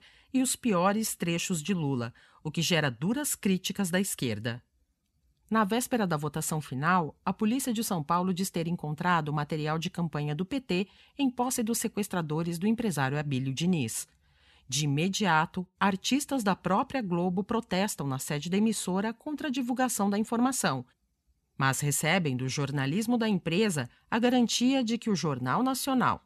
e os piores trechos de Lula, o que gera duras críticas da esquerda. Na véspera da votação final, a Polícia de São Paulo diz ter encontrado material de campanha do PT em posse dos sequestradores do empresário Abílio Diniz. De imediato, artistas da própria Globo protestam na sede da emissora contra a divulgação da informação. Mas recebem do jornalismo da empresa a garantia de que o Jornal Nacional